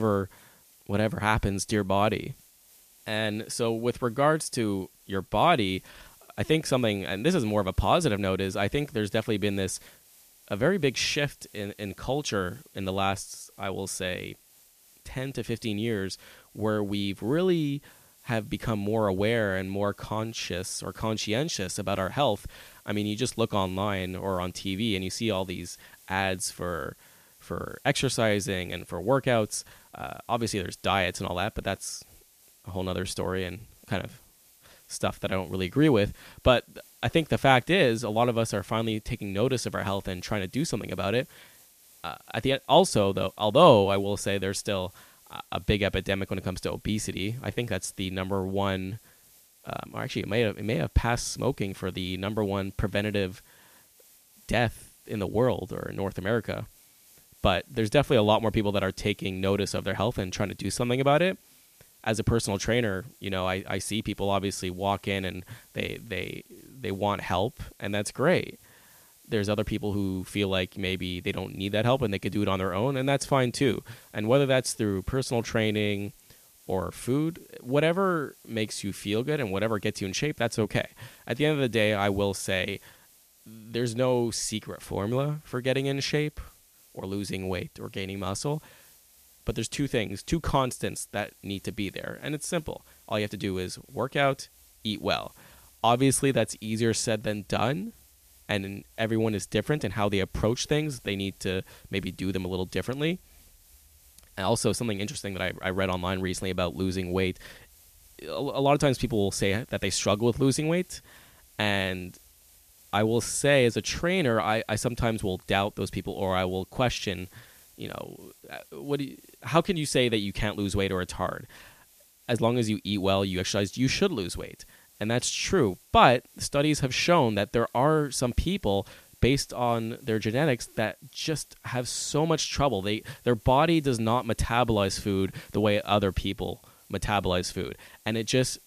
whatever happens to your body and so with regards to your body, I think something and this is more of a positive note is I think there's definitely been this a very big shift in in culture in the last I will say 10 to 15 years where we've really have become more aware and more conscious or conscientious about our health I mean you just look online or on TV and you see all these ads for for exercising and for workouts uh, obviously there's diets and all that but that's a whole nother story and kind of stuff that I don't really agree with. But I think the fact is a lot of us are finally taking notice of our health and trying to do something about it. at the end also though, although I will say there's still a big epidemic when it comes to obesity, I think that's the number one um, or actually it may have, it may have passed smoking for the number one preventative death in the world or in North America, but there's definitely a lot more people that are taking notice of their health and trying to do something about it. As a personal trainer, you know, I, I see people obviously walk in and they, they they want help and that's great. There's other people who feel like maybe they don't need that help and they could do it on their own, and that's fine too. And whether that's through personal training or food, whatever makes you feel good and whatever gets you in shape, that's okay. At the end of the day, I will say there's no secret formula for getting in shape or losing weight or gaining muscle. But there's two things, two constants that need to be there. And it's simple. All you have to do is work out, eat well. Obviously, that's easier said than done. And everyone is different in how they approach things. They need to maybe do them a little differently. And also, something interesting that I, I read online recently about losing weight a, a lot of times people will say that they struggle with losing weight. And I will say, as a trainer, I, I sometimes will doubt those people or I will question. You know, what? Do you, how can you say that you can't lose weight or it's hard? As long as you eat well, you exercise, you should lose weight, and that's true. But studies have shown that there are some people, based on their genetics, that just have so much trouble. They their body does not metabolize food the way other people metabolize food, and it just